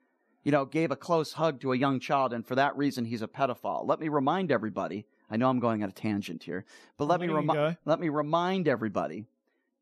you know, gave a close hug to a young child, and for that reason he's a pedophile. Let me remind everybody, I know I'm going on a tangent here, but let, let me remind let me remind everybody,